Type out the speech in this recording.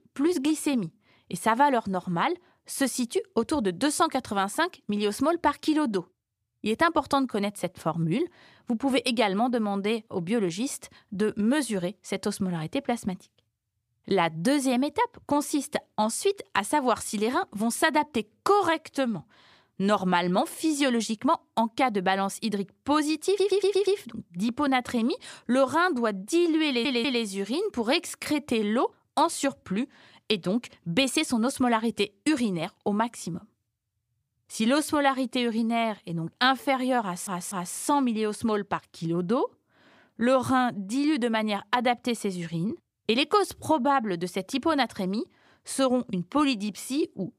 plus glycémie et sa valeur normale se situe autour de 285 milliosmol par kilo d'eau. Il est important de connaître cette formule. Vous pouvez également demander aux biologistes de mesurer cette osmolarité plasmatique. La deuxième étape consiste ensuite à savoir si les reins vont s'adapter correctement. Normalement, physiologiquement, en cas de balance hydrique positive, donc d'hyponatrémie, le rein doit diluer les urines pour excréter l'eau en surplus et donc baisser son osmolarité urinaire au maximum. Si l'osmolarité urinaire est donc inférieure à 100 milliosmoles par kilo d'eau, le rein dilue de manière adaptée ses urines et les causes probables de cette hyponatrémie seront une polydipsie ou